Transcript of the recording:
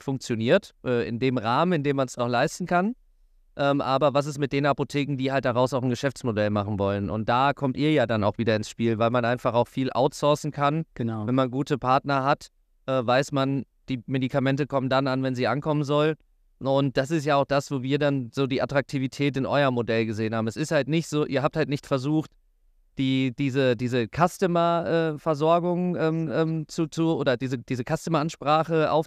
funktioniert, äh, in dem Rahmen, in dem man es auch leisten kann. Aber was ist mit den Apotheken, die halt daraus auch ein Geschäftsmodell machen wollen? Und da kommt ihr ja dann auch wieder ins Spiel, weil man einfach auch viel outsourcen kann. Genau. Wenn man gute Partner hat, weiß man, die Medikamente kommen dann an, wenn sie ankommen soll. Und das ist ja auch das, wo wir dann so die Attraktivität in euer Modell gesehen haben. Es ist halt nicht so, ihr habt halt nicht versucht, die, diese, diese Customer-Versorgung ähm, ähm, zu tun oder diese, diese Customer-Ansprache